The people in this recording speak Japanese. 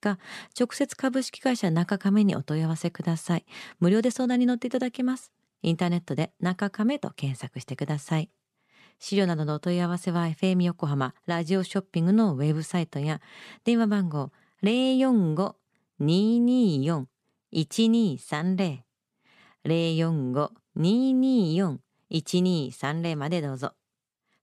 か、直接株式会社中上にお問い合わせください。無料で相談に乗っていただけます。インターネットで中上と検索してください。資料などのお問い合わせは FM 横浜ラジオショッピングのウェブサイトや電話番号045-224一二三零零四五二二四一二三零までどうぞ